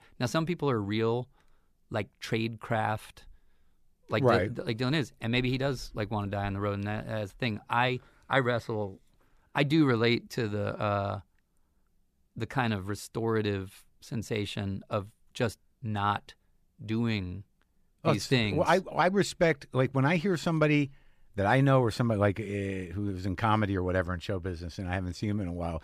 Now, some people are real, like trade craft, like, right. the, the, like Dylan is, and maybe he does like want to die on the road. And that, as a thing, I I wrestle, I do relate to the uh, the kind of restorative sensation of just not doing these oh, things well, I, I respect like when I hear somebody that I know or somebody like uh, who's in comedy or whatever in show business and I haven't seen him in a while